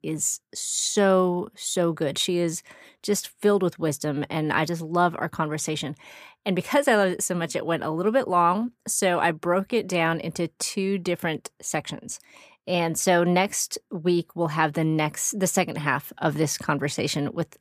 is so, so good. She is just filled with wisdom. And I just love our conversation. And because I loved it so much, it went a little bit long. So I broke it down into two different sections and so next week we'll have the next the second half of this conversation with